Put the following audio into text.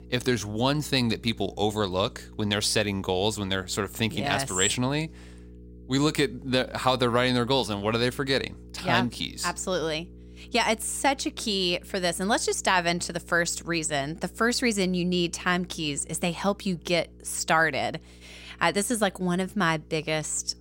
if there's one thing that people overlook when they're setting goals, when they're sort of thinking yes. aspirationally, we look at the, how they're writing their goals and what are they forgetting? Time yeah, keys. Absolutely. Yeah, it's such a key for this. And let's just dive into the first reason. The first reason you need time keys is they help you get started. Uh, this is like one of my biggest